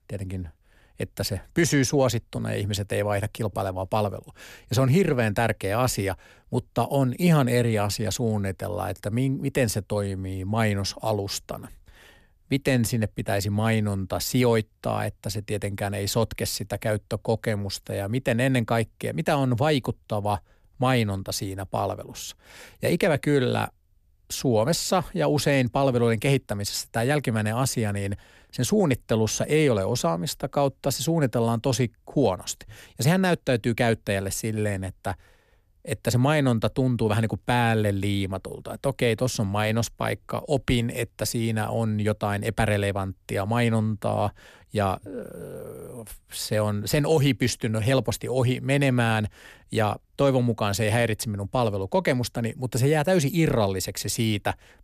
tietenkin että se pysyy suosittuna ja ihmiset ei vaihda kilpailevaa palvelua. Ja se on hirveän tärkeä asia, mutta on ihan eri asia suunnitella, että minkä, miten se toimii mainosalustana miten sinne pitäisi mainonta sijoittaa, että se tietenkään ei sotke sitä käyttökokemusta ja miten ennen kaikkea, mitä on vaikuttava mainonta siinä palvelussa. Ja ikävä kyllä Suomessa ja usein palveluiden kehittämisessä tämä jälkimmäinen asia, niin sen suunnittelussa ei ole osaamista kautta, se suunnitellaan tosi huonosti. Ja sehän näyttäytyy käyttäjälle silleen, että että se mainonta tuntuu vähän niin kuin päälle liimatulta. Että okei, tuossa on mainospaikka, opin, että siinä on jotain epärelevanttia mainontaa ja se on sen ohi pystynyt helposti ohi menemään ja toivon mukaan se ei häiritse minun palvelukokemustani, mutta se jää täysin irralliseksi siitä,